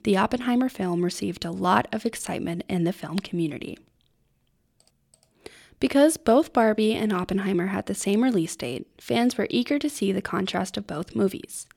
the Oppenheimer film received a lot of excitement in the film community because both barbie and oppenheimer had the same release date fans were eager to see the contrast of both movies